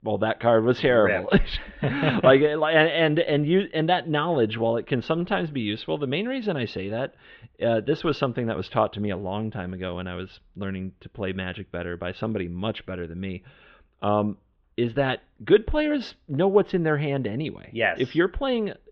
well, that card was terrible. like, and and you and that knowledge, while it can sometimes be useful, the main reason I say that uh, this was something that was taught to me a long time ago when I was learning to play Magic better by somebody much better than me, um, is that good players know what's in their hand anyway. Yes. If you're playing,